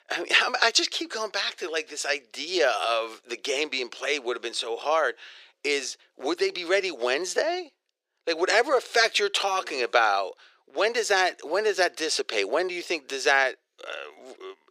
I, mean, I just keep going back to like this idea of the game being played would have been so hard. Is would they be ready Wednesday? Like whatever effect you're talking about, when does that when does that dissipate? When do you think does that